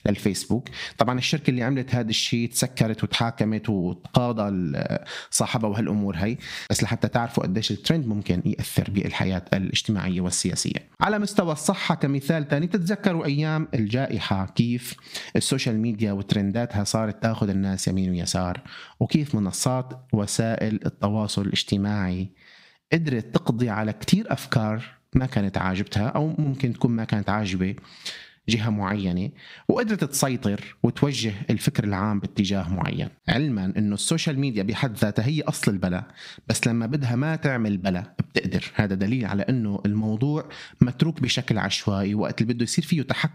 للفيسبوك طبعا الشركه اللي عملت هذا الشيء تسكرت وتحاكمت وتقاضى صاحبها وهالامور هي بس لحتى تعرفوا قديش الترند ممكن ياثر بالحياه الاجتماعيه والسياسيه على مستوى الصحه كمثال ثاني تتذكروا ايام الجائحه كيف السوشيال ميديا وترنداتها صارت تاخذ الناس يمين ويسار وكيف منصات وسائل التواصل الاجتماعي قدرت تقضي على كتير أفكار ما كانت عاجبتها أو ممكن تكون ما كانت عاجبة جهة معينة وقدرت تسيطر وتوجه الفكر العام باتجاه معين علما أنه السوشيال ميديا بحد ذاتها هي أصل البلاء بس لما بدها ما تعمل بلا بتقدر هذا دليل على انه الموضوع متروك بشكل عشوائي وقت اللي بده يصير فيه